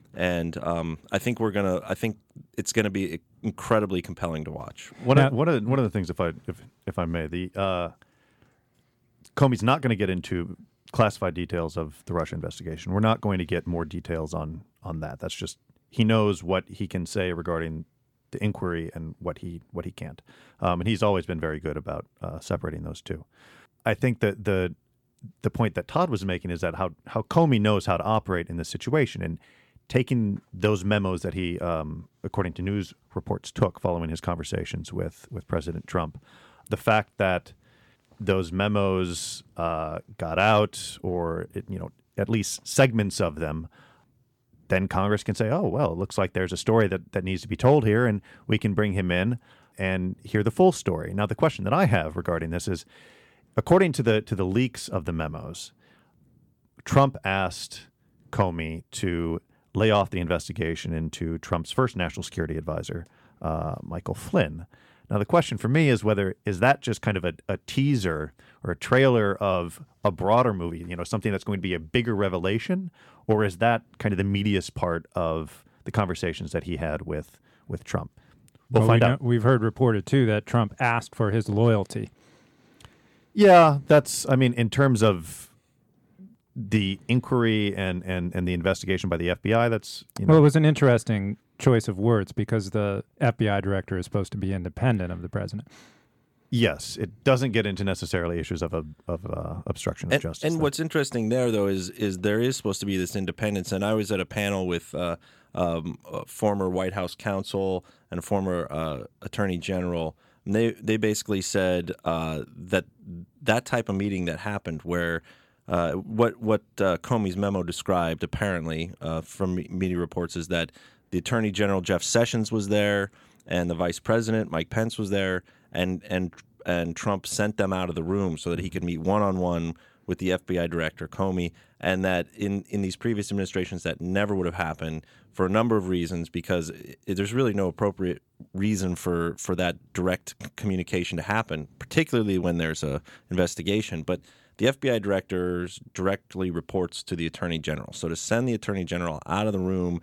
and um, I think we're gonna. I think it's gonna be incredibly compelling to watch. One, yeah. one, one of the things, if I if, if I may, the uh, Comey's not going to get into classified details of the Russia investigation. We're not going to get more details on on that. That's just he knows what he can say regarding the inquiry and what he what he can't. Um, and he's always been very good about uh, separating those two. I think that the the point that Todd was making is that how how Comey knows how to operate in this situation and. Taking those memos that he, um, according to news reports, took following his conversations with with President Trump, the fact that those memos uh, got out, or you know, at least segments of them, then Congress can say, "Oh, well, it looks like there's a story that that needs to be told here, and we can bring him in and hear the full story." Now, the question that I have regarding this is, according to the to the leaks of the memos, Trump asked Comey to lay off the investigation into trump's first national security advisor uh, michael flynn now the question for me is whether is that just kind of a, a teaser or a trailer of a broader movie you know something that's going to be a bigger revelation or is that kind of the meatiest part of the conversations that he had with with trump we'll well, find we, out. we've heard reported too that trump asked for his loyalty yeah that's i mean in terms of the inquiry and and and the investigation by the FBI. That's you know, well. It was an interesting choice of words because the FBI director is supposed to be independent of the president. Yes, it doesn't get into necessarily issues of of, of uh, obstruction and, of justice. And though. what's interesting there, though, is is there is supposed to be this independence. And I was at a panel with uh, um, a former White House counsel and a former uh, Attorney General. And they they basically said uh, that that type of meeting that happened where. Uh, what what uh, Comey's memo described, apparently, uh, from media reports, is that the Attorney General Jeff Sessions was there, and the Vice President Mike Pence was there, and and, and Trump sent them out of the room so that he could meet one on one with the FBI Director Comey, and that in in these previous administrations that never would have happened for a number of reasons because it, there's really no appropriate reason for for that direct communication to happen, particularly when there's a investigation, but. The FBI directors directly reports to the attorney general, so to send the attorney general out of the room